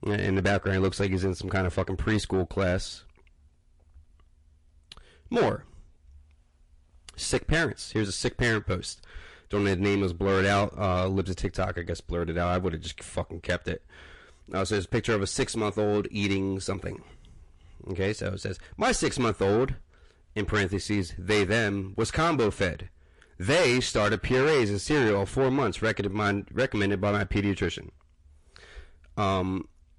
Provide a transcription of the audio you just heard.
In the background, it looks like he's in some kind of fucking preschool class. More sick parents. Here's a sick parent post. Don't know if the name was blurred out. Uh, lives of TikTok, I guess blurred it out. I would have just fucking kept it. Uh, so it's a picture of a six month old eating something. Okay, so it says my six month old, in parentheses, they them was combo fed. They started pras and cereal four months recommended recommended by my pediatrician. Um,